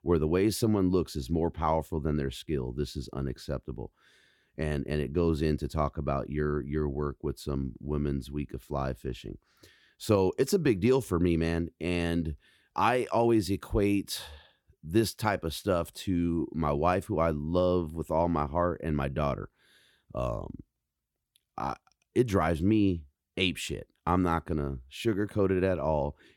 where the way someone looks is more powerful than their skill. This is unacceptable. And, and it goes in to talk about your your work with some Women's Week of Fly Fishing, so it's a big deal for me, man. And I always equate this type of stuff to my wife, who I love with all my heart, and my daughter. Um, I, it drives me apeshit. I'm not gonna sugarcoat it at all.